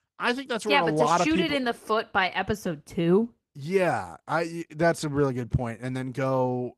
I think that's where yeah, a to lot of people... Yeah, but to shoot it in the foot by episode two. Yeah, I, that's a really good point. And then go,